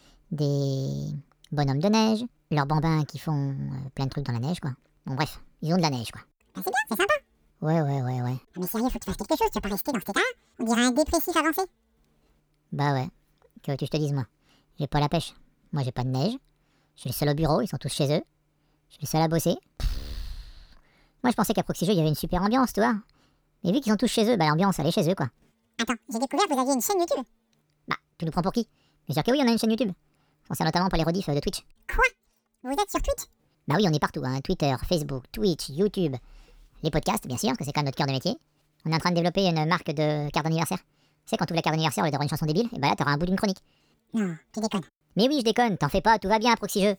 des bonhommes de neige. Leurs bambins qui font plein de trucs dans la neige, quoi. Bon, bref, ils ont de la neige, quoi. Bah c'est bien, c'est sympa. Ouais, ouais, ouais, ouais. Mais sérieux, faut que tu fasses quelque chose, tu vas pas rester dans cet état-là. On dirait un dépressif avancé. Bah ouais. Que veux-tu je te dise, moi J'ai pas la pêche. Moi, j'ai pas de neige. Je suis le seul au bureau, ils sont tous chez eux. Je suis le seul à bosser. Moi je pensais qu'à ProxyJeu il y avait une super ambiance, toi. Mais vu qu'ils sont tous chez eux, bah l'ambiance elle est chez eux, quoi. Attends, j'ai découvert que vous aviez une chaîne YouTube. Bah, tout nous prend pour qui Bien sûr que oui, on a une chaîne YouTube. On sert notamment pour les redifs de Twitch. Quoi Vous êtes sur Twitch Bah oui, on est partout. Hein. Twitter, Facebook, Twitch, YouTube. Les podcasts, bien sûr, parce que c'est quand même notre cœur de métier. On est en train de développer une marque de cartes d'anniversaire. Tu sais, quand tu la carte d'anniversaire, au lieu d'avoir une chanson débile, et bah ben là, t'auras un bout d'une chronique. Non, tu déconnes. Mais oui, je déconne, t'en fais pas, tout va bien, Proxy jeu